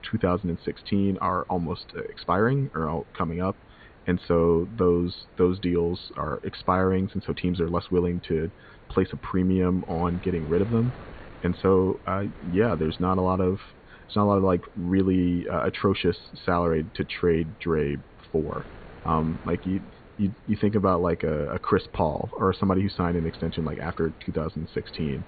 2016 are almost expiring or coming up. And so those, those deals are expiring. And so teams are less willing to place a premium on getting rid of them. And so, uh, yeah, there's not a lot of, there's not a lot of like really uh, atrocious salary to trade Dre for. Um, like you, you, you think about like a, a Chris Paul or somebody who signed an extension like after